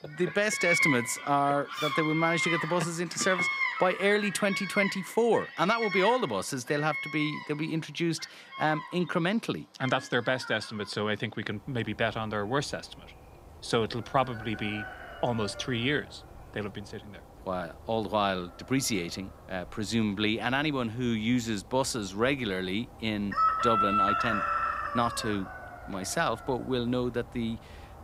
the best estimates are that they will manage to get the buses into service by early 2024, and that will be all the buses. They'll have to be. They'll be introduced um, incrementally. And that's their best estimate. So I think we can maybe bet on their worst estimate. So it'll probably be almost three years. They've been sitting there while, all the while depreciating, uh, presumably. And anyone who uses buses regularly in Dublin, I tend not to myself, but will know that the uh,